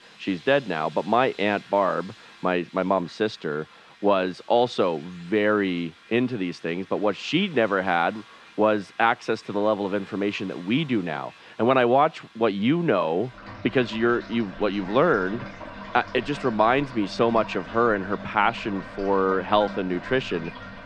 she's dead now. But my aunt Barb, my my mom's sister, was also very into these things. But what she never had was access to the level of information that we do now. And when I watch what you know, because you're, you''ve what you've learned, it just reminds me so much of her and her passion for health and nutrition.